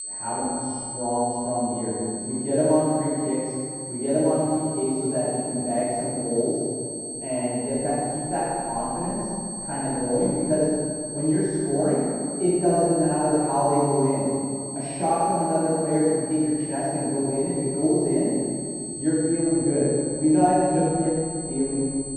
having a strong strong year we get him on free kicks we get him on pk so that he can bag some goals and get that keep that confidence kind of going because when you're scoring it doesn't matter how they go in a shot from another player can hit your chest and go in if it goes in you're feeling good we got to keep yep. him feeling